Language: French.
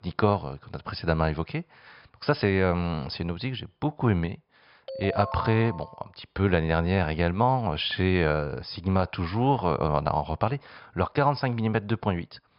euh, qu'on a précédemment évoqué. Donc ça c'est, euh, c'est une optique que j'ai beaucoup aimé. Et après, bon un petit peu l'année dernière également, chez euh, Sigma toujours, euh, on en a en reparlé, leur 45 mm